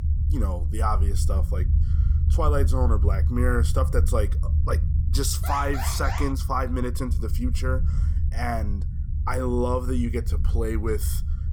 you know, the obvious stuff like Twilight Zone or Black Mirror, stuff that's like like just five seconds, five minutes into the future. And I love that you get to play with